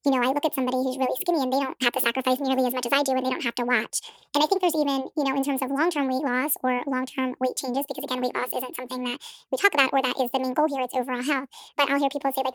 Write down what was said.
you know, I look at somebody who's really skinny and they don't have to sacrifice nearly as much as I do and they don't have to watch. And I think there's even, you know, in terms of long term weight loss or long term weight changes, because again, weight loss isn't something that. We talk about, or that is the main goal here, it's overall health. But I'll hear people say, like,